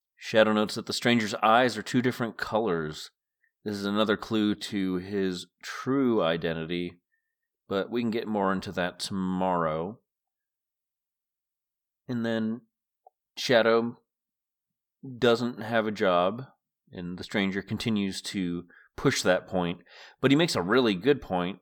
Shadow notes that the stranger's eyes are two different colors. This is another clue to his true identity, but we can get more into that tomorrow. And then Shadow. Doesn't have a job, and the stranger continues to push that point. But he makes a really good point